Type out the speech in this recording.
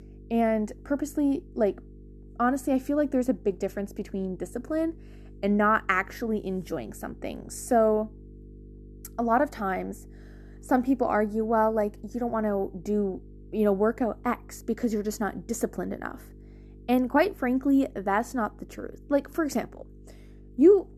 and purposely like honestly, I feel like there's a big difference between discipline and not actually enjoying something. So, a lot of times, some people argue, well, like you don't wanna do, you know, workout X because you're just not disciplined enough. And quite frankly, that's not the truth. Like, for example, you